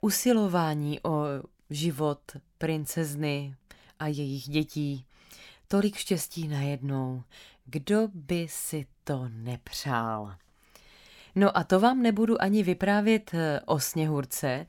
usilování o život princezny a jejich dětí. Tolik štěstí najednou. Kdo by si to nepřál? No a to vám nebudu ani vyprávět o sněhurce,